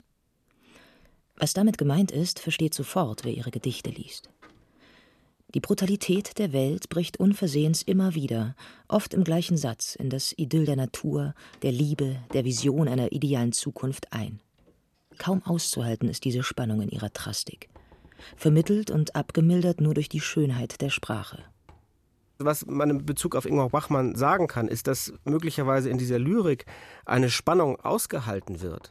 Was damit gemeint ist, versteht sofort, wer ihre Gedichte liest. Die Brutalität der Welt bricht unversehens immer wieder, oft im gleichen Satz, in das Idyll der Natur, der Liebe, der Vision einer idealen Zukunft ein. Kaum auszuhalten ist diese Spannung in ihrer Drastik, vermittelt und abgemildert nur durch die Schönheit der Sprache. Was man in Bezug auf Ingeborg Bachmann sagen kann, ist, dass möglicherweise in dieser Lyrik eine Spannung ausgehalten wird,